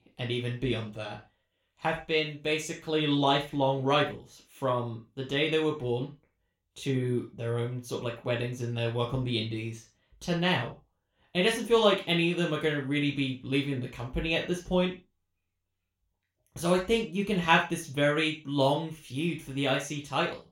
and even beyond that, have been basically lifelong rivals from the day they were born to their own sort of like weddings and their work on the indies to now. And it doesn't feel like any of them are going to really be leaving the company at this point. So, I think you can have this very long feud for the IC title